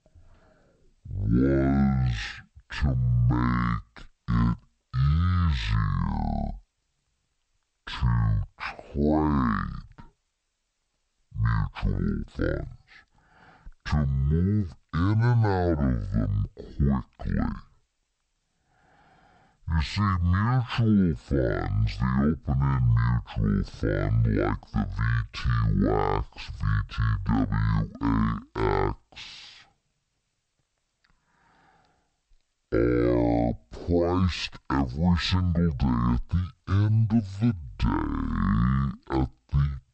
was to make it easier to trade mutual funds, to move in and out of them quickly. you see mutual funds, the open-end mutual fund like the vtwax, vtwax, are priced every single day at the end of the day at the